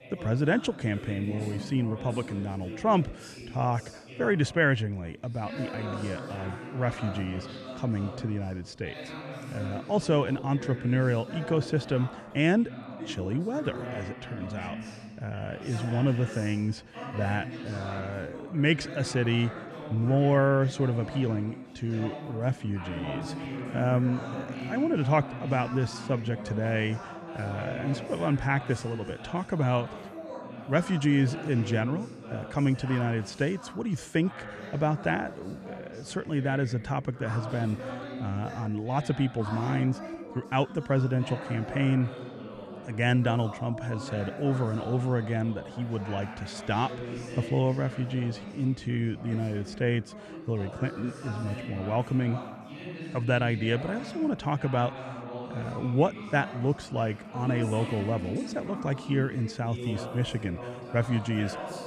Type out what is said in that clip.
the presidential campaign, where we've seen Republican Donald Trump talk very disparagingly about the idea of refugees coming to the United States. Uh, also, an entrepreneurial ecosystem and chilly weather, as it turns out, uh, is one of the things that uh, makes a city. More sort of appealing to refugees. Um, I wanted to talk about this subject today uh, and sort of unpack this a little bit. Talk about refugees in general uh, coming to the United States. What do you think about that? Uh, Certainly, that is a topic that has been uh, on lots of people's minds throughout the presidential campaign. Again, Donald Trump has said over and over again that he would like to stop the flow of refugees into the United States. Hillary Clinton is much more welcoming of that idea. But I also want to talk about uh, what that looks like on a local level. What does that look like here in Southeast Michigan? Refugees,